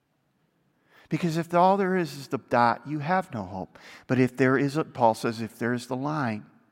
Because if all there is is the dot, you have no hope. But if there is a, Paul says, if there is the line,